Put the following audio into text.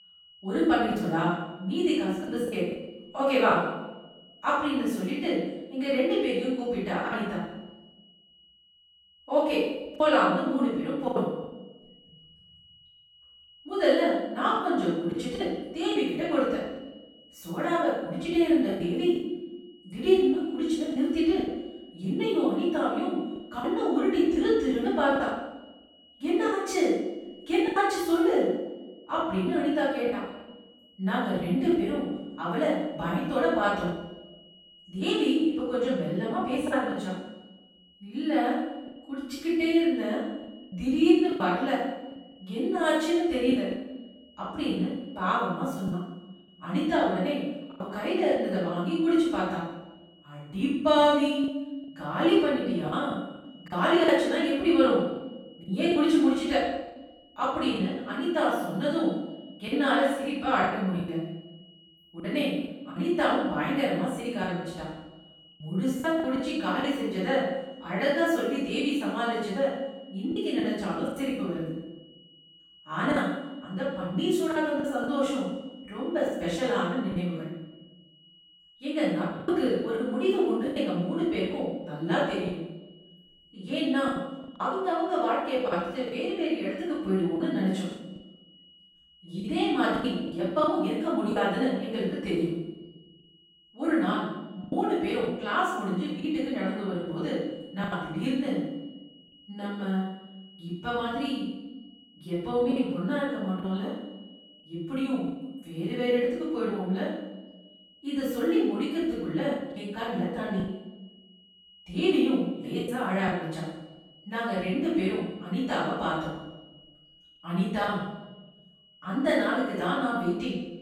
ஒரு பன்னீர் சோடா மீதி காசுக்கு பிஸ்கெட் ஓகேவா அப்படின்னு சொல்லிட்டு எங்க ரெண்டு பேரையும் கூப்பிட்டா அனிதா ஓகே போலாம்னு மூணு பேரும் போனோம் முதல்ல நான் கொஞ்சம் குடிச்சிட்டு தேவி கிட்ட கொடுத்தேன் சோடாவ குடிச்சிட்டே இருந்த தேவி திடீர்னு குடிச்சத நிறுத்திட்டு என்னையும் அனிதாவையும் கண்ணை உருட்டி திரு திருன்னு பார்த்தா என்ன ஆச்சு என்ன ஆச்சு சொல்லு அப்படின்னு அனிதா கேட்டா நாங்க ரெண்டு பேரும் அவள பயத்தோட பார்த்தோம் தேவி இப்ப கொஞ்சம் மெல்லமா பேச ஆரம்பிச்சா இல்ல குடிச்சுக்கிட்டே இருந்த திடீர்னு வரல என்ன ஆச்சுன்னு தெரியல அப்படின்னு பாவமா சொன்னான் அனிதா உடனே அவ கையில இருந்ததை வாங்கி குடிச்சு பார்த்தா அடிப்பாவி காலி பண்ணிட்டியா காலியாச்சுன்னா எப்படி வரும் நீயே குடிச்சு முடிச்சிட்ட அப்படின்னு அனிதா சொன்னதும் என்னால சிரிப்ப அடக்க முடியல உடனே அனிதாவும் பயங்கரமா சிரிக்க ஆரம்பிச்சிட்டா முழுசா குடிச்சு காலி செஞ்சத அழகா சொல்லி தேவி சமாளிச்சத இன்னைக்கு நினைச்சாலும் சிரிப்பு வருது ஆனா அந்த பன்னீர் சோடா தந்த சந்தோஷம் ரொம்ப ஸ்பெஷலான நினைவுகள் எங்க நட்புக்கு ஒரு முடிவு உண்டு நீங்க மூணு பேருக்கும் நல்லா தெரியும் ஏன்னா அவங்க அவங்க வாழ்க்கையை பார்த்துட்டு வேறு வேறு இடத்துக்கு போயிடுவோன்னு நினைச்சோம் இதே மாதிரி எப்பவும் இருக்க முடியாதுன்னு எங்களுக்கு தெரியும் ஒரு நாள் மூணு பேரும் கிளாஸ் முடிஞ்சு வீட்டுக்கு நடந்து வரும்போது நான் திடீர்னு நம்ம இப்போ மாதிரி எப்பவுமே ஒன்றா இருக்க மாட்டோம்ல எப்படியும் வேறு வேறு இடத்துக்கு போயிடுவோம்ல இதை சொல்லி முடிக்கிறதுக்குள்ள என் கண்ண தண்ணி தேவியும் லேசா அழ ஆரம்பிச்சா நாங்க ரெண்டு பேரும் அனிதாவ பார்த்தோம் அனிதா அந்த நாளுக்கு தான் நான் வெயிட்டிங்